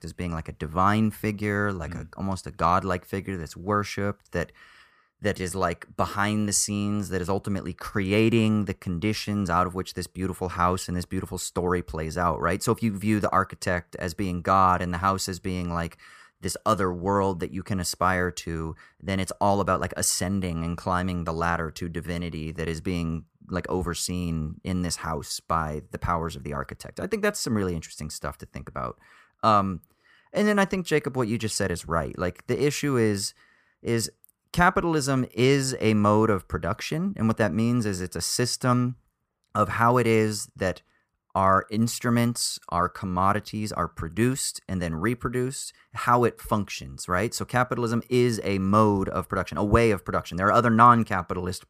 as being like a divine figure like mm. a almost a godlike figure that's worshipped that that is like behind the scenes that is ultimately creating the conditions out of which this beautiful house and this beautiful story plays out right so if you view the architect as being god and the house as being like this other world that you can aspire to then it's all about like ascending and climbing the ladder to divinity that is being like overseen in this house by the powers of the architect i think that's some really interesting stuff to think about um, and then i think jacob what you just said is right like the issue is is capitalism is a mode of production and what that means is it's a system of how it is that our instruments our commodities are produced and then reproduced how it functions right so capitalism is a mode of production a way of production there are other non-capitalist